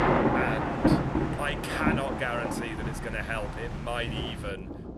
and. I cannot guarantee that it's going to help. It might even